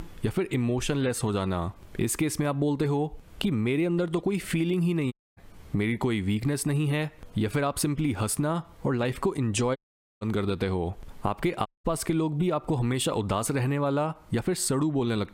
या फिर इमोशन हो जाना इसके आप बोलते हो कि मेरे अंदर तो कोई फीलिंग ही नहीं मेरी कोई वीकनेस नहीं है या फिर आप सिंपली हंसना और लाइफ को इंजॉय बंद कर देते हो आपके आसपास के लोग भी आपको हमेशा उदास रहने वाला या फिर सड़ू बोलने